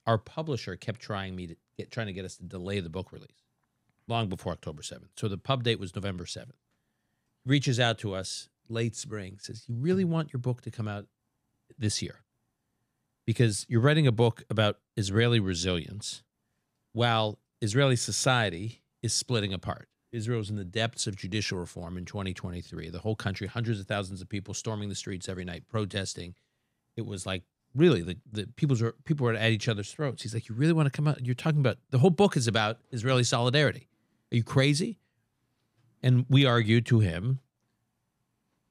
our publisher kept trying me to get, trying to get us to delay the book release long before October 7th so the pub date was November 7th he reaches out to us late spring says you really want your book to come out this year? Because you're writing a book about Israeli resilience while Israeli society is splitting apart. Israel's in the depths of judicial reform in 2023. The whole country, hundreds of thousands of people storming the streets every night, protesting. It was like, really, the, the peoples were, people were at each other's throats. He's like, You really want to come out? You're talking about the whole book is about Israeli solidarity. Are you crazy? And we argued to him.